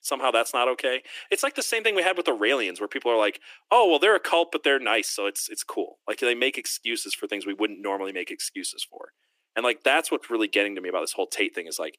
somehow that's not okay. It's like the same thing we had with the raelians where people are like, "Oh, well they're a cult, but they're nice, so it's it's cool." Like they make excuses for things we wouldn't normally make excuses for. And like that's what's really getting to me about this whole Tate thing is